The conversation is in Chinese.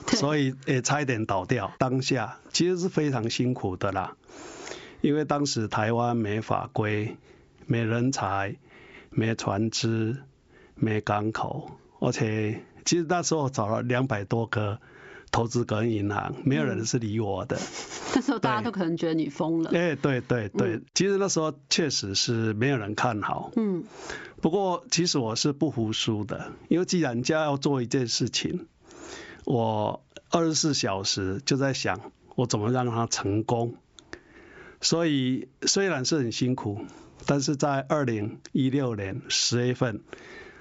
所以也差一点倒掉。当下。其实是非常辛苦的啦，因为当时台湾没法规、没人才、没船只、没港口，而且其实那时候我找了两百多个投资跟银行，没有人是理我的。那、嗯、时候大家都可能觉得你疯了。哎、欸，对对对、嗯，其实那时候确实是没有人看好。嗯，不过其实我是不服输的，因为既然家要做一件事情，我二十四小时就在想。我怎么让他成功？所以虽然是很辛苦，但是在二零一六年十月份